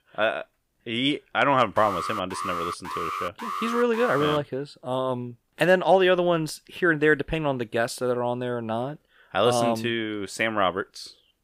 I he, I don't have a problem with him, I just never listen to his show. Yeah, he's really good. I really yeah. like his. Um and then all the other ones here and there depending on the guests that are on there or not. I listen um, to Sam Roberts.